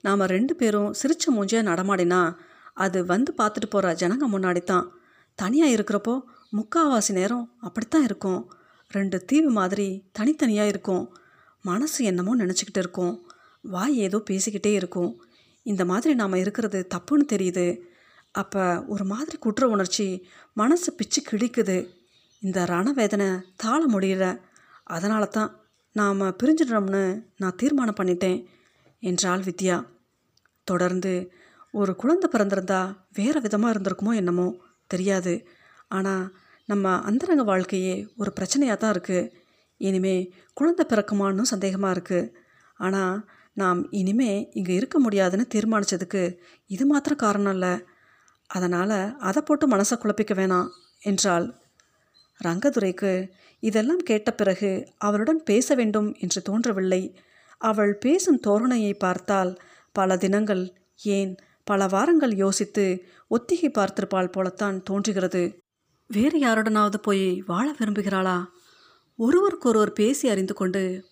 நாம் ரெண்டு பேரும் சிரிச்ச மூஞ்சியாக நடமாடினா அது வந்து பார்த்துட்டு போகிற ஜனங்க முன்னாடி தான் தனியாக இருக்கிறப்போ முக்காவாசி நேரம் அப்படித்தான் இருக்கும் ரெண்டு தீவு மாதிரி தனித்தனியாக இருக்கும் மனசு என்னமோ நினச்சிக்கிட்டு இருக்கும் வாய் ஏதோ பேசிக்கிட்டே இருக்கும் இந்த மாதிரி நாம் இருக்கிறது தப்புன்னு தெரியுது அப்போ ஒரு மாதிரி குற்ற உணர்ச்சி மனசு பிச்சு கிழிக்குது இந்த ரண வேதனை தாழ முடியல அதனால தான் நாம் பிரிஞ்சிடணம்னு நான் தீர்மானம் பண்ணிட்டேன் என்றாள் வித்யா தொடர்ந்து ஒரு குழந்தை பிறந்திருந்தா வேறு விதமாக இருந்திருக்குமோ என்னமோ தெரியாது ஆனால் நம்ம அந்தரங்க வாழ்க்கையே ஒரு பிரச்சனையாக தான் இருக்குது இனிமேல் குழந்தை பிறக்குமான்னு சந்தேகமாக இருக்குது ஆனால் நாம் இனிமே இங்கே இருக்க முடியாதுன்னு தீர்மானித்ததுக்கு இது மாத்திரம் காரணம் இல்லை அதனால அதை போட்டு மனசை குழப்பிக்க வேணாம் என்றாள் ரங்கதுரைக்கு இதெல்லாம் கேட்ட பிறகு அவளுடன் பேச வேண்டும் என்று தோன்றவில்லை அவள் பேசும் தோரணையை பார்த்தால் பல தினங்கள் ஏன் பல வாரங்கள் யோசித்து ஒத்திகை பார்த்திருப்பாள் போலத்தான் தோன்றுகிறது வேறு யாருடனாவது போய் வாழ விரும்புகிறாளா ஒருவருக்கொருவர் பேசி அறிந்து கொண்டு